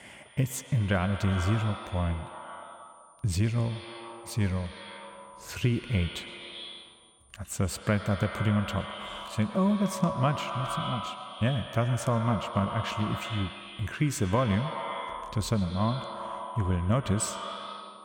it's in reality 0.0038. That's the spread that they're putting on top. Saying, oh, that's not much, that's not so much. Yeah, it doesn't sell much. But actually, if you increase the volume, a certain amount, you will notice